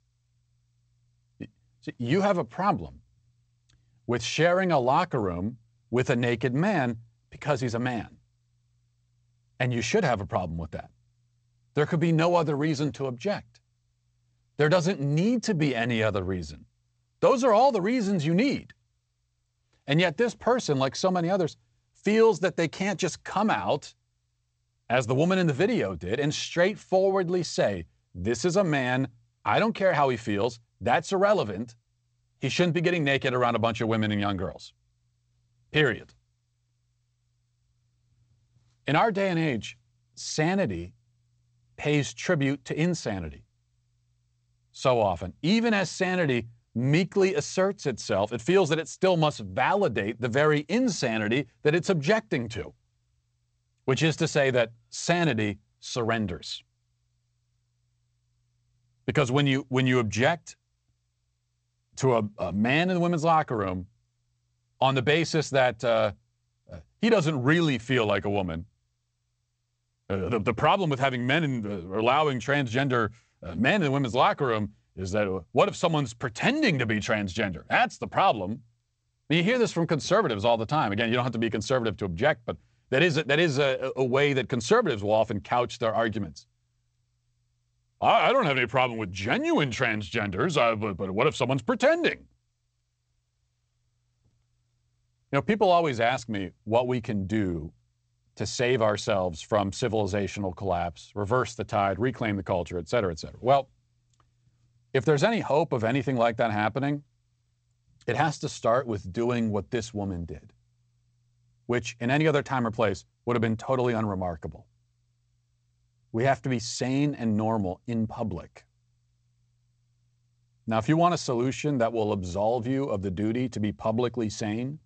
You have a problem. With sharing a locker room with a naked man because he's a man. And you should have a problem with that. There could be no other reason to object. There doesn't need to be any other reason. Those are all the reasons you need. And yet, this person, like so many others, feels that they can't just come out as the woman in the video did and straightforwardly say, This is a man. I don't care how he feels. That's irrelevant. He shouldn't be getting naked around a bunch of women and young girls. Period. In our day and age, sanity pays tribute to insanity so often, even as sanity meekly asserts itself, it feels that it still must validate the very insanity that it's objecting to, which is to say that sanity surrenders. Because when you when you object to a, a man in the women's locker room on the basis that uh, he doesn't really feel like a woman. Uh, the, the problem with having men and uh, allowing transgender men in the women's locker room is that uh, what if someone's pretending to be transgender? That's the problem. I mean, you hear this from conservatives all the time. Again, you don't have to be conservative to object, but that is a, that is a, a way that conservatives will often couch their arguments. I don't have any problem with genuine transgenders but what if someone's pretending you know people always ask me what we can do to save ourselves from civilizational collapse reverse the tide reclaim the culture etc cetera, etc cetera. well if there's any hope of anything like that happening it has to start with doing what this woman did which in any other time or place would have been totally unremarkable We have to be sane and normal in public. Now, if you want a solution that will absolve you of the duty to be publicly sane,